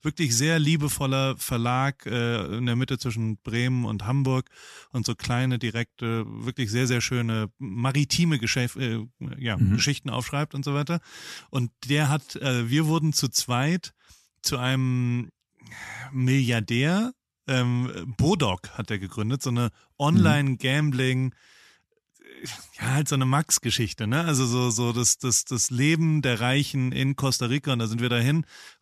wirklich sehr liebevoller Verlag äh, in der Mitte zwischen Bremen und Hamburg und so kleine, direkte, wirklich sehr, sehr schöne maritime Gesch- äh, ja, mhm. Geschichten aufschreibt und so weiter. Und der hat, äh, wir wurden zu zweit zu einem... Milliardär, ähm, Bodog hat er gegründet, so eine Online-Gambling, ja, halt so eine Max-Geschichte, ne, also so, so das, das, das Leben der Reichen in Costa Rica und da sind wir dahin